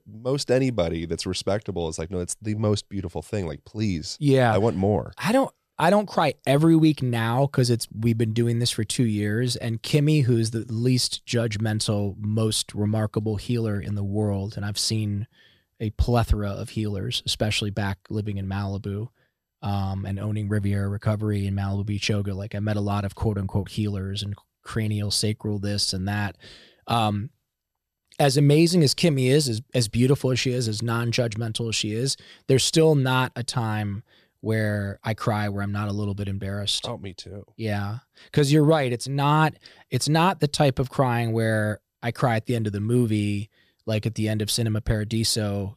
most anybody that's respectable is like no it's the most beautiful thing like please yeah i want more i don't i don't cry every week now because it's we've been doing this for two years and kimmy who is the least judgmental most remarkable healer in the world and i've seen a plethora of healers especially back living in malibu um, and owning riviera recovery in malibu beach yoga like i met a lot of quote unquote healers and cranial sacral this and that um, as amazing as kimmy is as, as beautiful as she is as non-judgmental as she is there's still not a time where I cry where I'm not a little bit embarrassed. Help oh, me too. Yeah. Cuz you're right. It's not it's not the type of crying where I cry at the end of the movie like at the end of Cinema Paradiso.